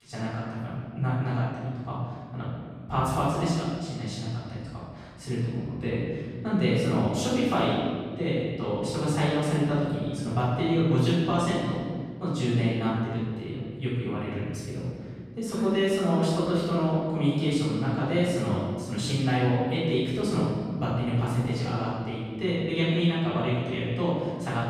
けじゃなかったかな,なかったりとかあのパーツパーツでしか信頼しなかったりとかすると思うのでなんでその s h o p i f でえっと人が採用された時にそのバッテリーが50%の充電になってるってよく言われるんですけどでそこでその人と人のコミュニケーションの中でその,その信頼を得ていくとそのバッテリーのパーセンテージが上がっていってで逆になんか悪いことをやると下が